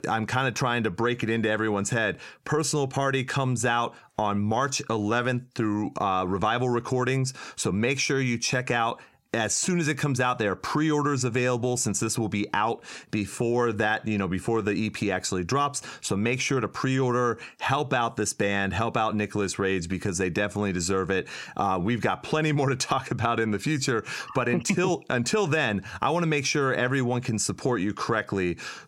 I'm kind of trying to break it into everyone's head. Personal party comes out on March 11th through uh, Revival Recordings. So make sure you check out. As soon as it comes out, there are pre-orders available. Since this will be out before that, you know, before the EP actually drops, so make sure to pre-order. Help out this band, help out Nicholas Rage because they definitely deserve it. Uh, we've got plenty more to talk about in the future, but until until then, I want to make sure everyone can support you correctly.